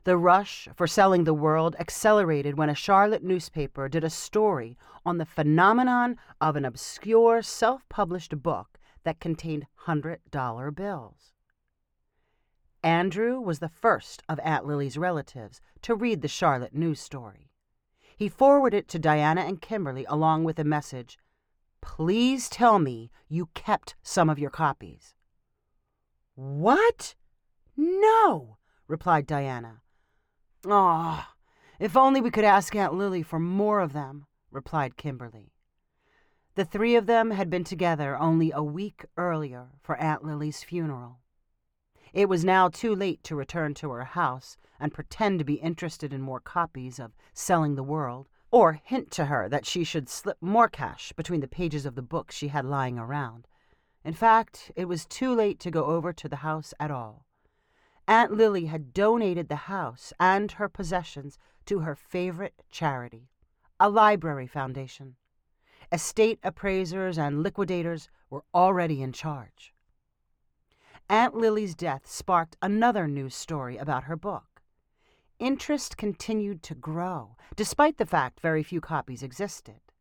The rush for selling the world accelerated when a Charlotte newspaper did a story on the phenomenon of an obscure self-published book that contained hundred dollar bills andrew was the first of aunt lily's relatives to read the charlotte news story he forwarded it to diana and kimberly along with a message please tell me you kept some of your copies. what no replied diana ah oh, if only we could ask aunt lily for more of them replied kimberly. The three of them had been together only a week earlier for Aunt Lily's funeral. It was now too late to return to her house and pretend to be interested in more copies of "Selling the World," or hint to her that she should slip more cash between the pages of the books she had lying around; in fact, it was too late to go over to the house at all. Aunt Lily had donated the house and her possessions to her favorite charity-a library foundation estate appraisers and liquidators were already in charge. Aunt Lily's death sparked another news story about her book. Interest continued to grow, despite the fact very few copies existed.